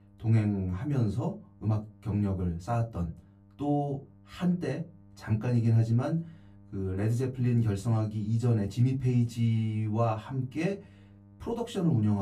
동행하면서 음악 경력을 쌓았던 또 한때 잠깐이긴 하지만 그 레드제플린 결성하기 이전에 지미 페이지와 함께 프로덕션을